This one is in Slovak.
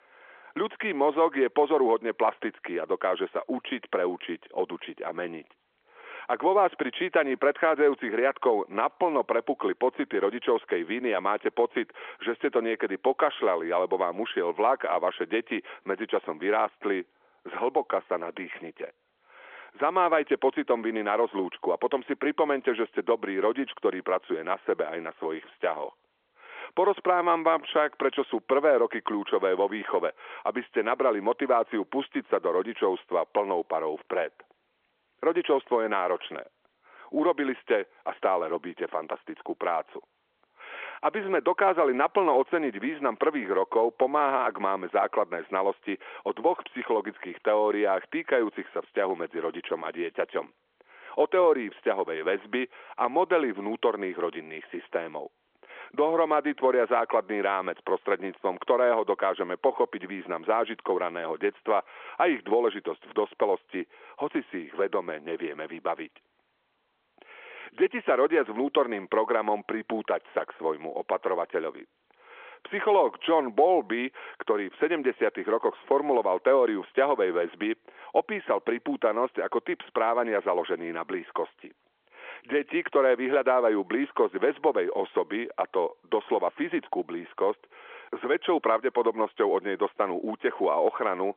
Ľudský mozog je pozoruhodne plastický a dokáže sa učiť, preučiť, odučiť a meniť. Ak vo vás pri čítaní predchádzajúcich riadkov naplno prepukli pocity rodičovskej viny a máte pocit, že ste to niekedy pokašľali alebo vám ušiel vlak a vaše deti medzičasom vyrástli, zhlboka sa nadýchnite. Zamávajte pocitom viny na rozlúčku a potom si pripomente, že ste dobrý rodič, ktorý pracuje na sebe aj na svojich vzťahoch. Porozprávam vám však, prečo sú prvé roky kľúčové vo výchove, aby ste nabrali motiváciu pustiť sa do rodičovstva plnou parou vpred. Rodičovstvo je náročné. Urobili ste a stále robíte fantastickú prácu. Aby sme dokázali naplno oceniť význam prvých rokov, pomáha ak máme základné znalosti o dvoch psychologických teóriách týkajúcich sa vzťahu medzi rodičom a dieťaťom. O teórii vzťahovej väzby a modely vnútorných rodinných systémov. Dohromady tvoria základný rámec prostredníctvom, ktorého dokážeme pochopiť význam zážitkov raného detstva a ich dôležitosť v dospelosti, hoci si ich vedome nevieme vybaviť. Deti sa rodia s vnútorným programom pripútať sa k svojmu opatrovateľovi. Psychológ John Bowlby, ktorý v 70. rokoch sformuloval teóriu vzťahovej väzby, opísal pripútanosť ako typ správania založený na blízkosti. Deti, ktoré vyhľadávajú blízkosť väzbovej osoby, a to doslova fyzickú blízkosť, s väčšou pravdepodobnosťou od nej dostanú útechu a ochranu,